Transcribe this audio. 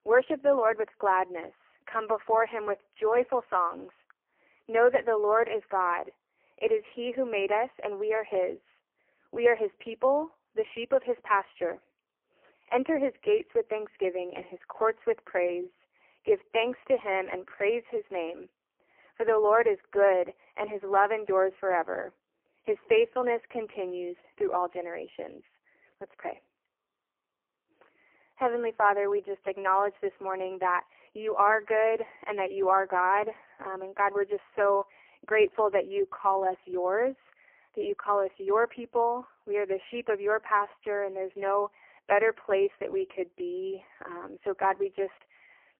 Worship the Lord with gladness. Come before him with joyful songs. Know that the Lord is God. It is he who made us and we are his. We are his people, the sheep of his pasture. Enter his gates with thanksgiving and his courts with praise. Give thanks to him and praise his name. For the Lord is good and his love endures forever. His faithfulness continues through all generations. Let's pray. Heavenly Father, we just acknowledge this morning that you are good and that you are God. Um, and God, we're just so grateful that you call us yours that you call us your people we are the sheep of your pasture and there's no better place that we could be um, so god we just